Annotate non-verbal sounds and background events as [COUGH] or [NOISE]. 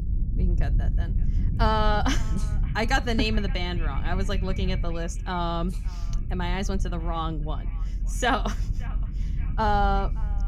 We can cut that then. Uh [LAUGHS] I got the name of the band wrong. I was like looking at the list um and my eyes went to the wrong one. So uh